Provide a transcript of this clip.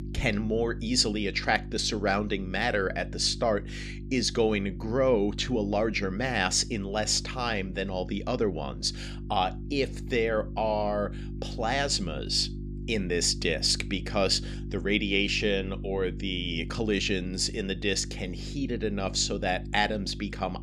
can more easily attract the surrounding matter at the start, is going to grow to a larger mass in less time than all the other ones. Uh, if there are plasmas. In this disk, because the radiation or the collisions in the disk can heat it enough so that atoms become